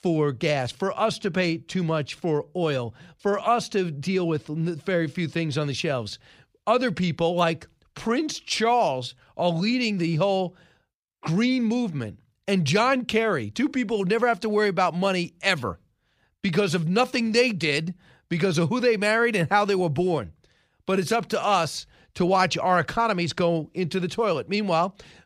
for gas, for us to pay too much for oil, for us to deal with very few things on the shelves. Other people, like Prince Charles, are leading the whole green movement. And John Kerry, two people who never have to worry about money ever because of nothing they did, because of who they married and how they were born. But it's up to us. To watch our economies go into the toilet. Meanwhile,